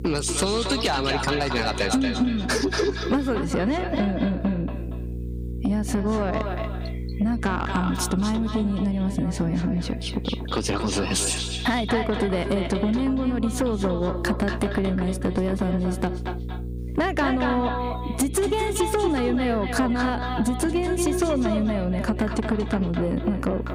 まあその時はあまり考えてなかったですけどもうん、うん、まあそうですよねうんうんうんいやすごい。なんかあのちょっと前向きになりますね。そういう話を聞くとこちらこそです。はい。ということで、えー、と5年後の理想像を語ってくれました土屋さんでした。なんかあのー、実現しそうな夢をかな実現しそうな夢をね語ってくれたのでなんか